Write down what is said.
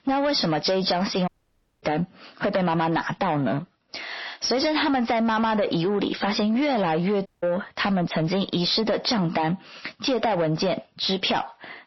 那为什么这一张信用单？会被妈妈拿到呢。随着他们在妈妈的遗物里发现越来越他们曾经遗失的账单、借贷文件、支票